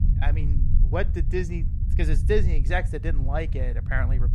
I mean, what did Disney, because it's Disney execs that didn't like it, apparently